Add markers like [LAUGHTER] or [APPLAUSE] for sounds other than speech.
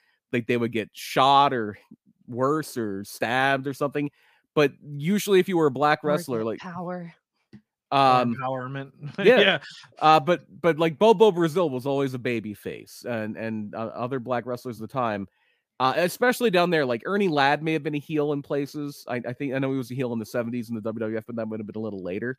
like they would get shot or worse or stabbed or something but usually if you were a black wrestler oh God, like power um empowerment [LAUGHS] yeah. yeah uh but but like bobo brazil was always a baby face and and uh, other black wrestlers at the time uh especially down there like ernie ladd may have been a heel in places i, I think i know he was a heel in the 70s in the wwf but that would have been a little later